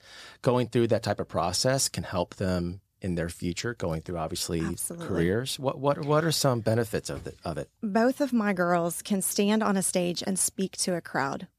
going through that type of process can help them in their future going through obviously Absolutely. careers what, what, what are some benefits of, the, of it both of my girls can stand on a stage and speak to a crowd